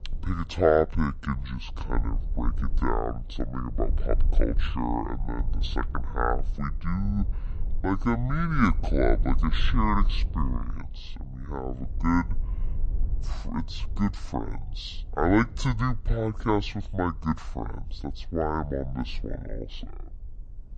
pick a topic and just kind of break it down something about pop culture. And then the second half we do like a media club, like a shared experience. And we have a good, it's good friends. I like to do podcasts with my good friends. That's why I'm on this one also.